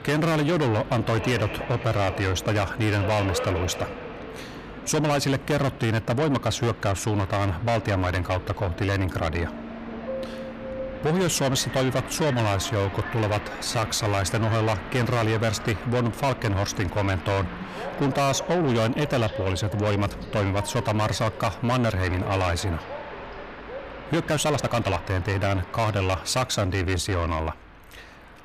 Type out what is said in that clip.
Kenraali Jodollo antoi tiedot operaatioista ja niiden valmisteluista. Suomalaisille kerrottiin, että voimakas hyökkäys suunnataan valtiamaiden kautta kohti Leningradia. Pohjois-Suomessa toimivat suomalaisjoukot tulevat saksalaisten ohella kenraalieversti von Falkenhorstin komentoon, kun taas Oulujoen eteläpuoliset voimat toimivat sotamarsalkka Mannerheimin alaisina. Hyökkäys Sallasta Kantalahteen tehdään kahdella Saksan divisionalla.